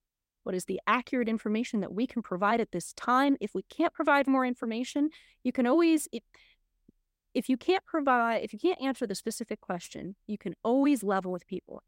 what is the accurate information that we can provide at this time? If we can't provide more information, you can always, if, if you can't provide, if you can't answer the specific question, you can always level with people.